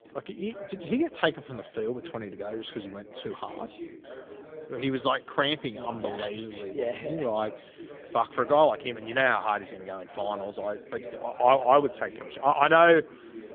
like he, did he get taken from the field with 20 to go just because he went too hard he was like cramping he unbelievably, guessed. wasn't yeah. he? Like, fuck, for a guy like him, and you know how hard he's going to go in finals, I I, I I, would take the opportunity. I, I know